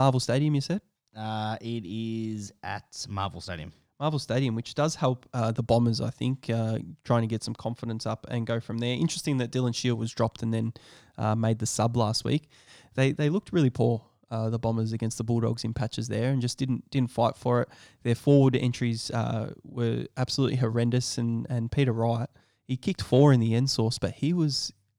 Stadium you said? Uh, it is at Marvel Stadium. Marvel Stadium, which does help uh, the Bombers, I think. Uh, trying to get some confidence up and go from there. Interesting that Dylan Shield was dropped and then uh, made the sub last week. They, they looked really poor. Uh, the Bombers against the Bulldogs in patches there and just didn't didn't fight for it. Their forward entries uh, were absolutely horrendous and, and Peter Wright. He kicked four in the end source, but he